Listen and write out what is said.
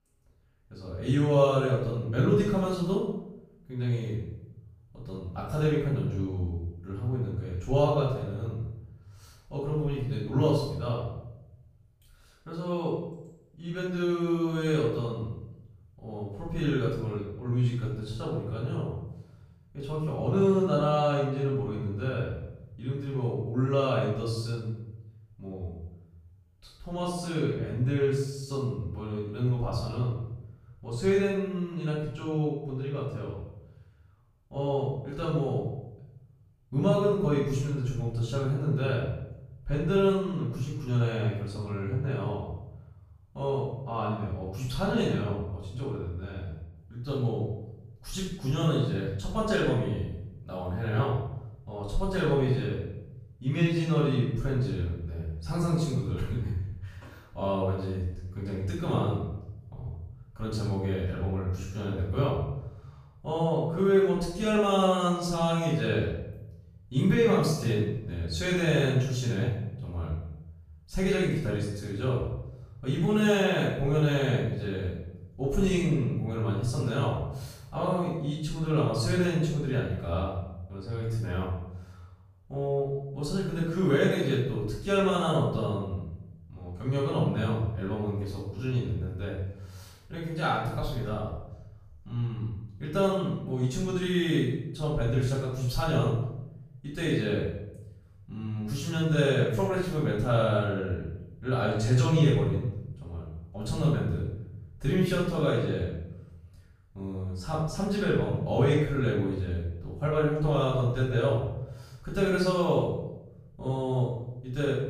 AOR의 어떤 멜로디카면서도 굉장히 어떤 아카데믹한 연주를 하고 있는 게 조화가 되는 어 그런 부분이 굉장히 놀라웠습니다. 그래서 이 밴드의 어떤 어 프로필 같은 걸 올뮤직 같은데 찾아보니까요, 이게 정확히 어느 나라인지는 모르겠는데 이름들이 뭐 올라 앤더슨, 뭐 토, 토마스 앤델슨, 뭐 이런 이런 거 봐서는 뭐 스웨덴이나 그쪽 분들이 같아요. 어 일단 뭐 음악은 거의 90년대 중반부터 시작을 했는데 밴드는 99년에 결성을 했네요. 어~ 아~ 아니네요 어~ (94년이네요) 어~ 진짜 오래됐네 일단 뭐~ (99년은) 이제 첫 번째 앨범이 나온 해네요 어~ 첫 번째 앨범이 이제 이매지너리 프렌즈 네 상상 친구들 네 어~ 왠지 굉장히 뜨끔한 어~ 그런 제목의 앨범을 (99년에) 냈고요 어~ 그 외에 뭐~ 특기할 만한 사항이 이제 잉베이 맘스틴 네 스웨덴 출신의 정말 세계적인 기타리스트죠. 이번에 공연에 이제 오프닝 공연을 많이 했었네요. 아마 이 친구들 아마 스웨덴 친구들이 아닐까, 그런 생각이 드네요. 어, 뭐 사실 근데 그 외에는 이제 또 특기할 만한 어떤 뭐 경력은 없네요. 앨범은 계속 꾸준히 냈는데. 이게 굉장히 안타깝습니다. 음, 일단 뭐이 친구들이 처음 밴드를 시작한 94년. 이때 이제, 음, 90년대 프로그래시브 메탈 를아예 재정의해버린 정말 엄청난 밴드 드림 시어터가 이제 삼 어, 삼집 앨범 어웨이크를 내고 이제 또 활발히 활동하던 때인데요. 그때 그래서 어 이때